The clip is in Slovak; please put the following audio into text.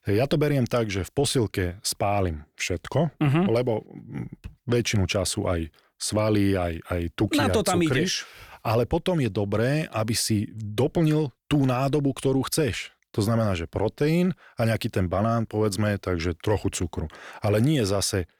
Ja to beriem tak, že v posilke spálim všetko, uh-huh. lebo väčšinu času aj svaly, aj, aj tuky. Na to aj tam cukri. ideš. Ale potom je dobré, aby si doplnil tú nádobu, ktorú chceš. To znamená, že proteín a nejaký ten banán, povedzme, takže trochu cukru. Ale nie zase...